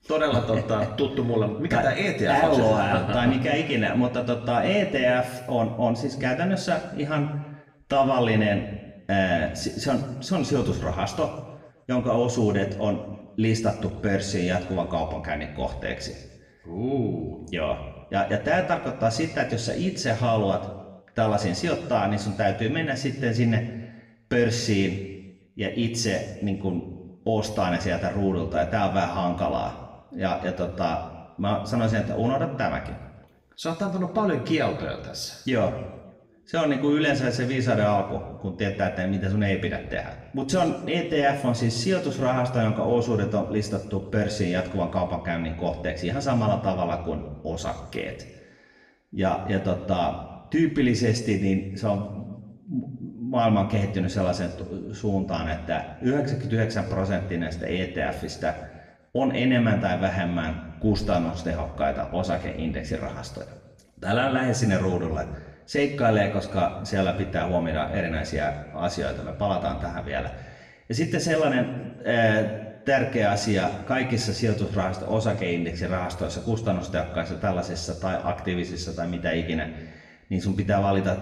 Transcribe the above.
todella tota, tuttu mulle, mutta mikä tämä ETF on? <tä LOL, tai mikä ikinä, mutta tota, ETF on, on siis käytännössä ihan tavallinen, se on, se on sijoitusrahasto, jonka osuudet on listattu pörssiin jatkuvan kaupankäynnin kohteeksi. Joo. Ja, ja tämä tarkoittaa sitä, että jos sä itse haluat tällaisiin sijoittaa, niin sun täytyy mennä sitten sinne pörssiin ja itse niin kun, ostaa ne sieltä ruudulta ja tämä on vähän hankalaa. Ja, ja tota, mä sanoisin, että unohda tämäkin. Sä oot antanut paljon kieltoja tässä. Joo. Se on niin kuin yleensä se viisauden alku, kun tietää, että mitä sun ei pidä tehdä. Mutta se on ETF on siis sijoitusrahasto, jonka osuudet on listattu pörssiin jatkuvan kaupankäynnin kohteeksi ihan samalla tavalla kuin osakkeet. Ja, ja tota, tyypillisesti niin se on Maailma on kehittynyt sellaisen tu- suuntaan, että 99 prosenttia näistä ETFistä on enemmän tai vähemmän kustannustehokkaita osakeindeksirahastoja. Täällä on lähes sinne ruudulle seikkailee, koska siellä pitää huomioida erinäisiä asioita. Me palataan tähän vielä. Ja sitten sellainen ää, tärkeä asia kaikissa sijoitusrahastoissa, osakeindeksirahastoissa, kustannustehokkaissa tällaisissa tai aktiivisissa tai mitä ikinä. Niin sinun pitää valita,